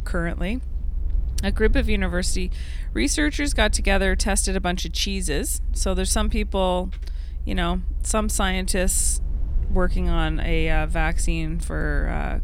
currently a group of university researchers got together tested a bunch of cheeses so there's some people you know some scientists Working on a uh, vaccine for uh,